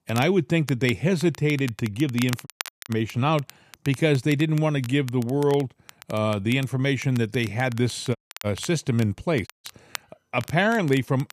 and I would think that they hesitated to give the information out because they didn't want to give the world uh, the information that they had this uh, system in place. Apparently from,